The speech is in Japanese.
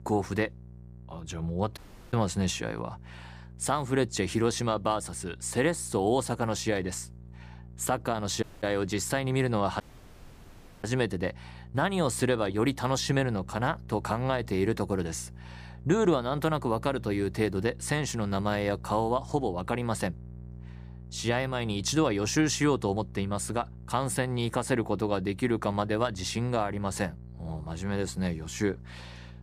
クオフであじゃあもう終わってますね試合はサンフレッチェ広島 vs セレッソ大阪の試合です。サッカーの試合を実際に見るのは初めてで、何をすればより楽しめるのかなと考えているところです。ルールはなんとなくわかるという程度で、選手の名前や顔はほぼわかりません。試合前に一度は予習しようと思っていますが、観戦に行かせることができるかまでは自信がありません。お真面目ですね、予習。